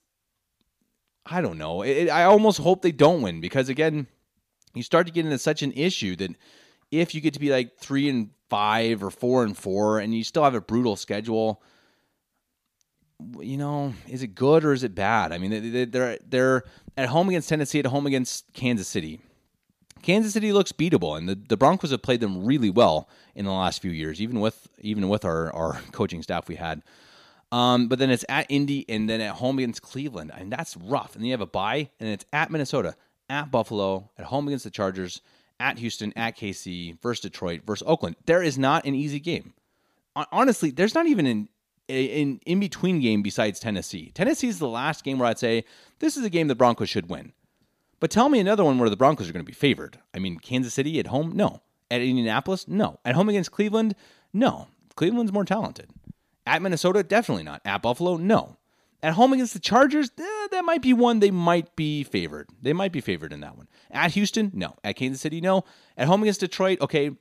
I don't know. It, I almost hope they don't win because again, you start to get into such an issue that if you get to be like three and five or four and four, and you still have a brutal schedule, you know, is it good or is it bad? I mean, they're they're at home against Tennessee, at home against Kansas City. Kansas City looks beatable, and the, the Broncos have played them really well in the last few years, even with even with our, our coaching staff we had. Um, but then it's at Indy and then at home against Cleveland, and that's rough. And then you have a bye, and it's at Minnesota, at Buffalo, at home against the Chargers, at Houston, at KC, versus Detroit, versus Oakland. There is not an easy game. Honestly, there's not even an in-between game besides Tennessee. Tennessee is the last game where I'd say, this is a game the Broncos should win. But tell me another one where the Broncos are going to be favored. I mean Kansas City at home? No. At Indianapolis? No. At home against Cleveland? No. Cleveland's more talented. At Minnesota? Definitely not. At Buffalo? No. At home against the Chargers? Eh, that might be one they might be favored. They might be favored in that one. At Houston? No. At Kansas City? No. At home against Detroit? Okay,